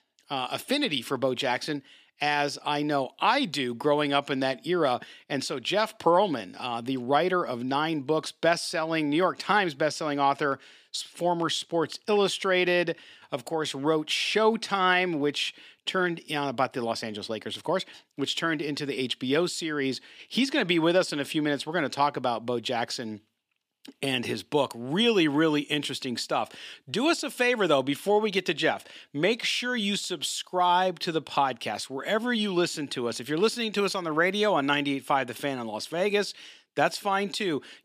Uh, affinity for Bo Jackson, as I know I do growing up in that era. And so, Jeff Perlman, uh, the writer of nine books, best selling New York Times best selling author, former Sports Illustrated, of course, wrote Showtime, which turned you know, about the Los Angeles Lakers, of course, which turned into the HBO series. He's going to be with us in a few minutes. We're going to talk about Bo Jackson. And his book. Really, really interesting stuff. Do us a favor, though, before we get to Jeff, make sure you subscribe to the podcast wherever you listen to us. If you're listening to us on the radio on 985 The Fan in Las Vegas, that's fine too.